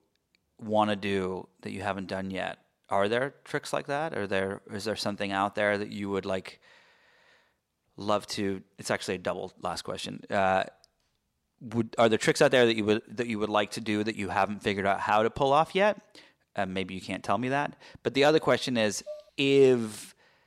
want to do that you haven't done yet are there tricks like that or there is there something out there that you would like love to it's actually a double last question uh would, are there tricks out there that you would that you would like to do that you haven't figured out how to pull off yet? Uh, maybe you can't tell me that. But the other question is, if